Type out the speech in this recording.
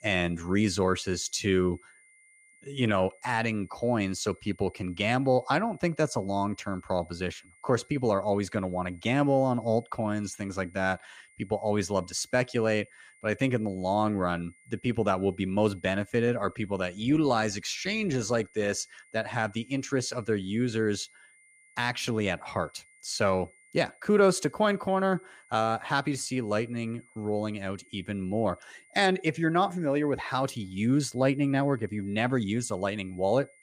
and resources to you know, adding coins so people can gamble. I don't think that's a long term proposition. Of course, people are always going to want to gamble on altcoins, things like that. People always love to speculate. But I think in the long run, the people that will be most benefited are people that utilize exchanges like this that have the interests of their users actually at heart. So, yeah, kudos to Coin Corner. Uh, Happy to see Lightning rolling out even more. And if you're not familiar with how to use Lightning Network, if you've never used a Lightning wallet,